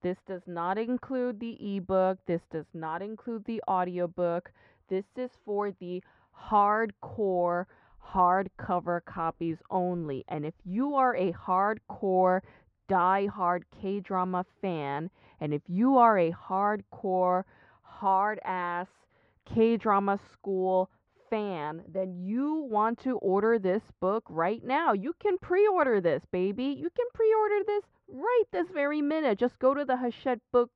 This does not include the ebook, this does not include the audiobook. This is for the Hardcore hardcover copies only. And if you are a hardcore die hard K drama fan, and if you are a hardcore hard ass K drama school fan then you want to order this book right now. You can pre-order this, baby. You can pre-order this right this very minute. Just go to the